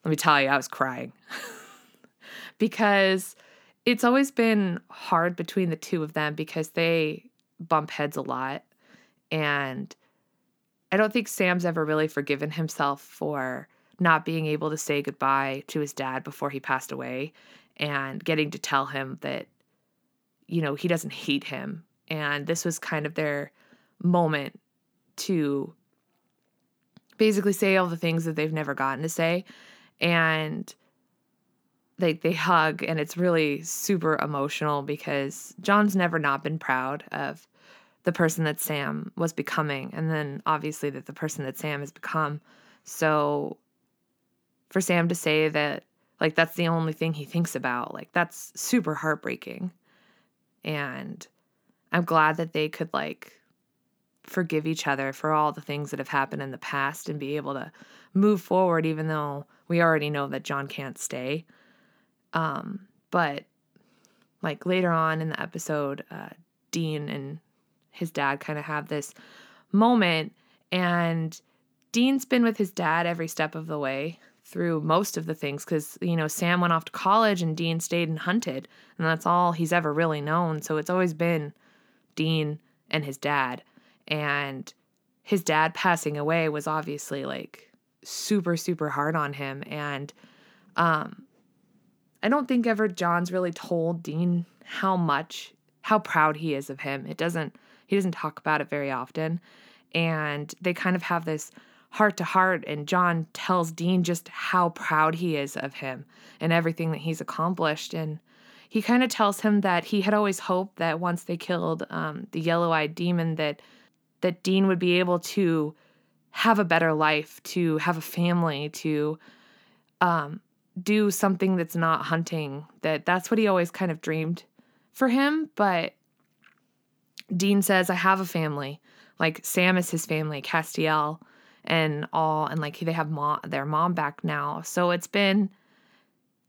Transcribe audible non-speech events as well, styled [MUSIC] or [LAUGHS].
let me tell you, I was crying [LAUGHS] because it's always been hard between the two of them because they bump heads a lot. And I don't think Sam's ever really forgiven himself for not being able to say goodbye to his dad before he passed away and getting to tell him that you know he doesn't hate him and this was kind of their moment to basically say all the things that they've never gotten to say and they they hug and it's really super emotional because John's never not been proud of the person that Sam was becoming and then obviously that the person that Sam has become so for Sam to say that, like that's the only thing he thinks about, like that's super heartbreaking, and I'm glad that they could like forgive each other for all the things that have happened in the past and be able to move forward, even though we already know that John can't stay. Um, but like later on in the episode, uh, Dean and his dad kind of have this moment, and Dean's been with his dad every step of the way. Through most of the things, because you know Sam went off to college and Dean stayed and hunted, and that's all he's ever really known. So it's always been Dean and his dad, and his dad passing away was obviously like super super hard on him. And um, I don't think ever John's really told Dean how much how proud he is of him. It doesn't he doesn't talk about it very often, and they kind of have this heart to heart and john tells dean just how proud he is of him and everything that he's accomplished and he kind of tells him that he had always hoped that once they killed um, the yellow-eyed demon that that dean would be able to have a better life to have a family to um, do something that's not hunting that that's what he always kind of dreamed for him but dean says i have a family like sam is his family castiel and all and like they have ma- their mom back now. So it's been